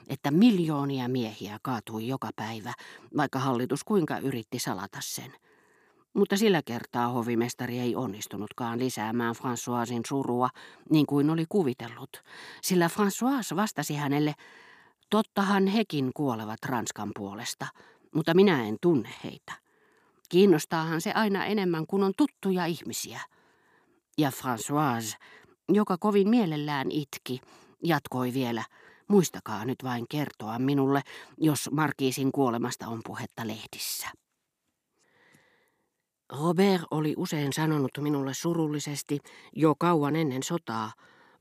että miljoonia miehiä kaatui joka päivä, vaikka hallitus kuinka yritti salata sen. Mutta sillä kertaa Hovimestari ei onnistunutkaan lisäämään Françoisin surua niin kuin oli kuvitellut. Sillä François vastasi hänelle, tottahan hekin kuolevat Ranskan puolesta, mutta minä en tunne heitä. Kiinnostaahan se aina enemmän kuin on tuttuja ihmisiä. Ja Françoise, joka kovin mielellään itki, jatkoi vielä. Muistakaa nyt vain kertoa minulle, jos Markiisin kuolemasta on puhetta lehdissä. Robert oli usein sanonut minulle surullisesti jo kauan ennen sotaa: